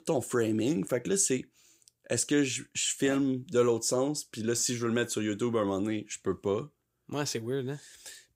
ton framing. Fait que là, c'est. Est-ce que je, je filme de l'autre sens? Puis là, si je veux le mettre sur YouTube, à un moment donné, je peux pas. Ouais, c'est weird. Hein?